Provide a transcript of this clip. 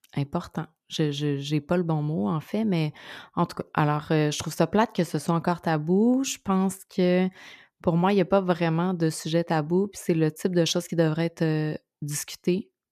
importants, je n'ai pas le bon mot en fait, mais en tout cas, alors euh, je trouve ça plate que ce soit encore tabou, je pense que pour moi, il n'y a pas vraiment de sujet tabou, puis c'est le type de choses qui devraient être euh, discutées